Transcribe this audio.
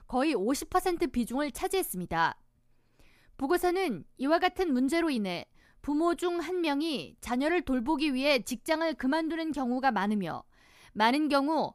거의 50% 비중을 차지했습니다. 보고서는 이와 같은 문제로 인해 부모 중한 명이 자녀를 돌보기 위해 직장을 그만두는 경우가 많으며, 많은 경우